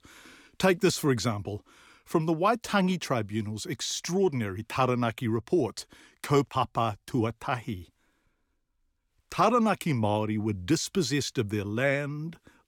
Take this, for example, from the Waitangi Tribunal's extraordinary Taranaki report, KoPapa Tuatahi. Taranaki Maori were dispossessed of their land,